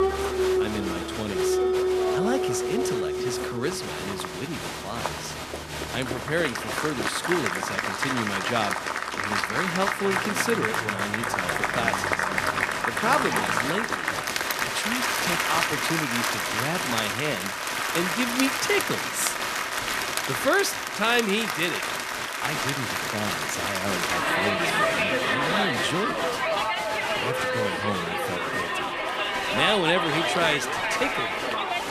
I'm in my 20s. I like his intellect, his charisma, and his witty replies. I am preparing for further schooling as I continue my job, and he is very helpful and considerate when I need time for classes. The problem is, lately, he tries to take opportunities to grab my hand and give me tickles. The first time he did it, I didn't decline as I already had feelings for him and I enjoyed it. But after going home, I felt guilty. Now, whenever he tries to tickle me,